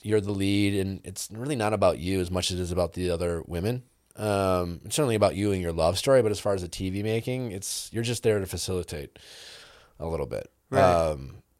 You're the lead, and it's really not about you as much as it is about the other women. Um, it's Certainly about you and your love story, but as far as the TV making, it's you're just there to facilitate a little bit, right.